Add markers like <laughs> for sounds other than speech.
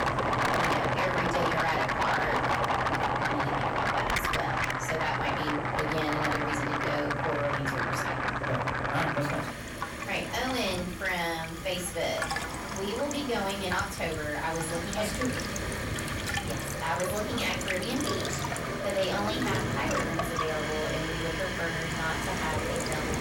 you know, every day you're at a park, you you need to think about that as well. So that might be again another reason to go Port Orleans Riverside. Right. All right, what's next? All right, Owen from Facebook, we will be going in October. I was looking That's at ca- too, <laughs> yes, I was looking at Caribbean Beach, but they only have pirate rooms available, and we would prefer not to have a double